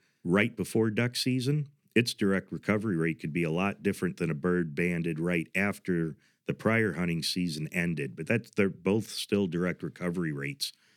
right before duck season, its direct recovery rate could be a lot different than a bird banded right after the prior hunting season ended. But that's, they're both still direct recovery rates.